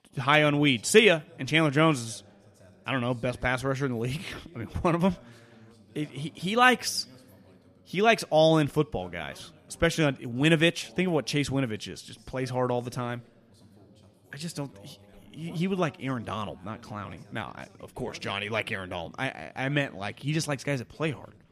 high on weed. See ya. And Chandler Jones is, I don't know, best pass rusher in the league. I mean, one of them. It, he, he likes, he likes all in football guys, especially on Winovich. Think of what Chase Winovich is. Just plays hard all the time. I just don't. He, he would like Aaron Donald, not Clowney. Now, I, of course, Johnny like Aaron Donald. I, I, I meant like he just likes guys that play hard.